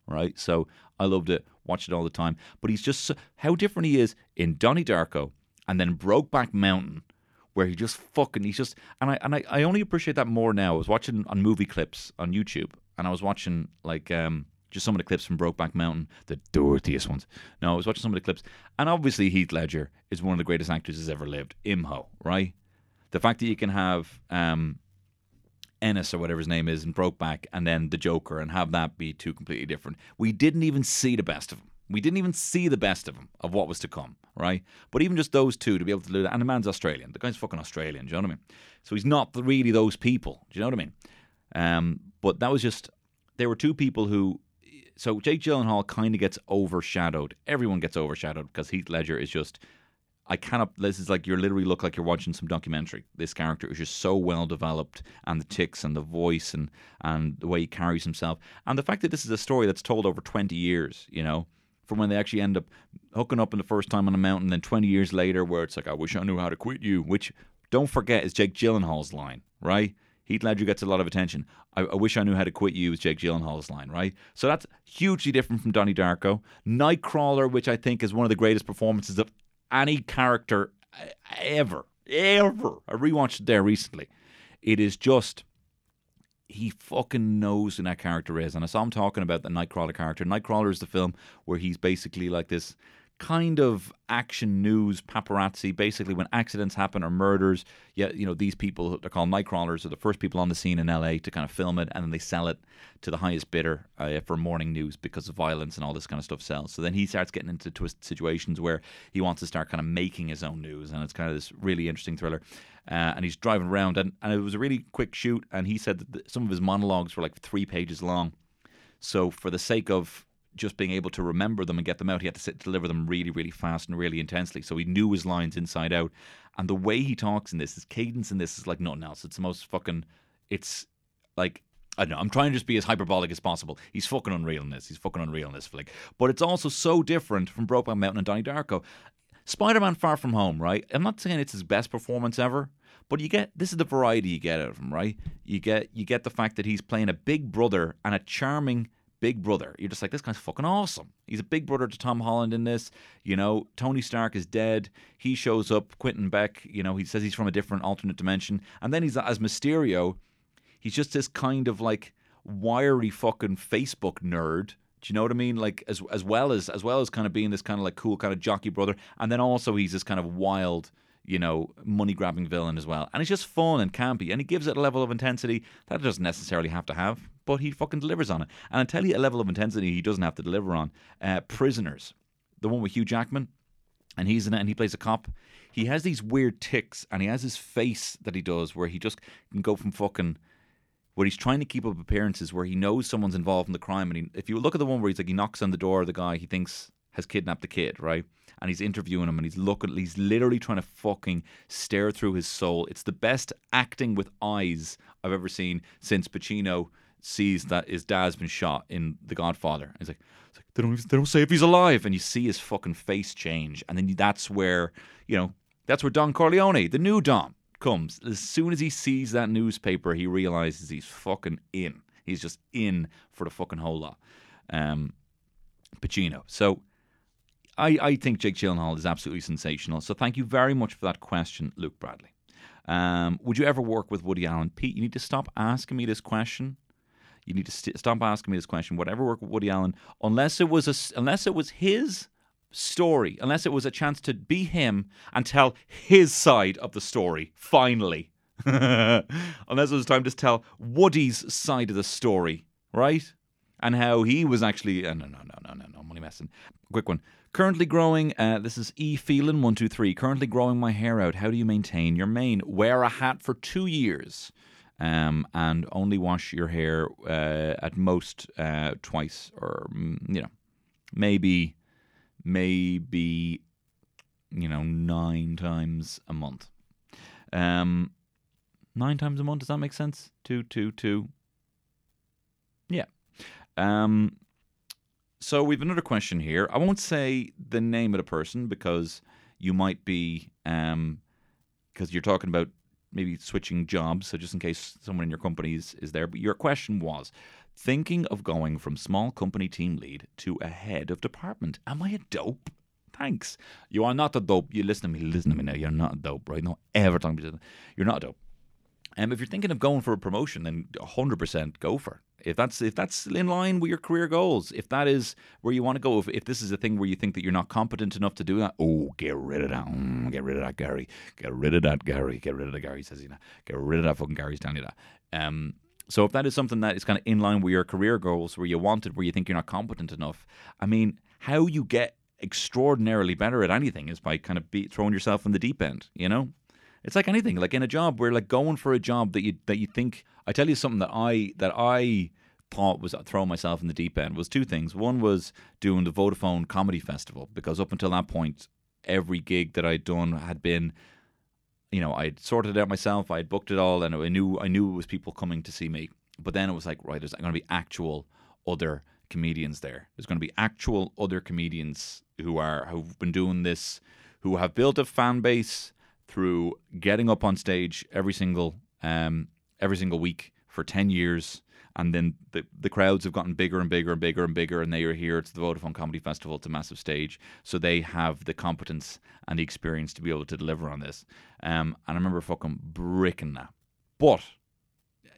right? So I loved it. Watched it all the time. But he's just, how different he is in Donnie Darko and then Brokeback Mountain, where he just fucking, he's just, and I, and I, I only appreciate that more now. I was watching on movie clips on YouTube and I was watching like, um, just some of the clips from Brokeback Mountain, the dirtiest ones. No, I was watching some of the clips. And obviously, Heath Ledger is one of the greatest actors that's ever lived. Imho, right? The fact that you can have um, Ennis or whatever his name is in Brokeback and then The Joker and have that be two completely different. We didn't even see the best of them. We didn't even see the best of them of what was to come, right? But even just those two, to be able to do that. And the man's Australian. The guy's fucking Australian. Do you know what I mean? So he's not really those people. Do you know what I mean? Um, but that was just. There were two people who. So Jake Gyllenhaal kinda gets overshadowed. Everyone gets overshadowed because Heath Ledger is just I cannot this is like you literally look like you're watching some documentary. This character is just so well developed and the ticks and the voice and and the way he carries himself. And the fact that this is a story that's told over twenty years, you know? From when they actually end up hooking up in the first time on a the mountain, then twenty years later where it's like, I wish I knew how to quit you which don't forget is Jake Gyllenhaal's line, right? Heath Ledger gets a lot of attention. I, I wish I knew how to quit you, with Jake Gyllenhaal's line, right? So that's hugely different from Donnie Darko. Nightcrawler, which I think is one of the greatest performances of any character ever. Ever. I rewatched it there recently. It is just. He fucking knows who that character is. And I saw him talking about the Nightcrawler character. Nightcrawler is the film where he's basically like this kind of action news paparazzi basically when accidents happen or murders yeah you know these people they're called night crawlers are the first people on the scene in la to kind of film it and then they sell it to the highest bidder uh, for morning news because of violence and all this kind of stuff sells so then he starts getting into twist situations where he wants to start kind of making his own news and it's kind of this really interesting thriller uh, and he's driving around and, and it was a really quick shoot and he said that some of his monologues were like three pages long so for the sake of just being able to remember them and get them out, he had to sit, deliver them really, really fast and really intensely. So he knew his lines inside out. And the way he talks in this, his cadence in this is like nothing else. It's the most fucking it's like I don't know. I'm trying to just be as hyperbolic as possible. He's fucking unreal in this. He's fucking unreal in this flick. But it's also so different from by Mountain and Donnie Darko. Spider Man Far From Home, right? I'm not saying it's his best performance ever, but you get this is the variety you get out of him, right? You get you get the fact that he's playing a big brother and a charming Big brother. You're just like, this guy's fucking awesome. He's a big brother to Tom Holland in this. You know, Tony Stark is dead. He shows up, Quentin Beck, you know, he says he's from a different, alternate dimension. And then he's as Mysterio, he's just this kind of like wiry fucking Facebook nerd. Do you know what I mean? Like as as well as as well as kind of being this kind of like cool, kind of jockey brother. And then also he's this kind of wild, you know, money-grabbing villain as well. And he's just fun and campy. And he gives it a level of intensity that it doesn't necessarily have to have. But he fucking delivers on it, and I tell you, a level of intensity he doesn't have to deliver on. Uh, prisoners, the one with Hugh Jackman, and he's in it and he plays a cop. He has these weird ticks, and he has his face that he does where he just can go from fucking where he's trying to keep up appearances, where he knows someone's involved in the crime. And he, if you look at the one where he's like, he knocks on the door of the guy he thinks has kidnapped the kid, right? And he's interviewing him, and he's looking, he's literally trying to fucking stare through his soul. It's the best acting with eyes I've ever seen since Pacino. Sees that his dad's been shot in The Godfather. He's like, they don't, they don't say if he's alive. And you see his fucking face change. And then that's where, you know, that's where Don Corleone, the new Don, comes. As soon as he sees that newspaper, he realizes he's fucking in. He's just in for the fucking whole lot. Um, Pacino. So I, I think Jake Chilenhall is absolutely sensational. So thank you very much for that question, Luke Bradley. Um, would you ever work with Woody Allen? Pete, you need to stop asking me this question. You need to st- stop asking me this question. Whatever work with Woody Allen, unless it was a, unless it was his story, unless it was a chance to be him and tell his side of the story, finally, unless it was time to tell Woody's side of the story, right? And how he was actually, uh, no, no, no, no, no, no, only messing. Quick one. Currently growing. Uh, this is E. Feelin. One, two, three. Currently growing my hair out. How do you maintain your mane? Wear a hat for two years. Um, and only wash your hair uh, at most uh, twice or, you know, maybe, maybe, you know, nine times a month. Um, nine times a month, does that make sense? Two, two, two. Yeah. Um, so we have another question here. I won't say the name of the person because you might be, because um, you're talking about maybe switching jobs, so just in case someone in your company is, is there. But your question was thinking of going from small company team lead to a head of department. Am I a dope? Thanks. You are not a dope. You listen to me, listen to me now. You're not a dope, right? Not ever talking to me. you're not a dope. And um, if you're thinking of going for a promotion, then 100% go for it. If that's, if that's in line with your career goals, if that is where you want to go, if, if this is a thing where you think that you're not competent enough to do that, oh, get rid of that. Mm, get rid of that, Gary. Get rid of that, Gary. Get rid of that, Gary. Says he get rid of that fucking Gary's telling you that. Um, so if that is something that is kind of in line with your career goals, where you want it, where you think you're not competent enough, I mean, how you get extraordinarily better at anything is by kind of be, throwing yourself in the deep end, you know? It's like anything. Like in a job, we're like going for a job that you that you think. I tell you something that I that I thought was throwing myself in the deep end was two things. One was doing the Vodafone Comedy Festival because up until that point, every gig that I'd done had been, you know, I'd sorted it out myself, I'd booked it all, and I knew I knew it was people coming to see me. But then it was like, right, there's going to be actual other comedians there. There's going to be actual other comedians who are who've been doing this, who have built a fan base through getting up on stage every single um every single week for 10 years and then the the crowds have gotten bigger and bigger and bigger and bigger and they are here it's the Vodafone Comedy Festival it's a massive stage so they have the competence and the experience to be able to deliver on this um and I remember fucking bricking that but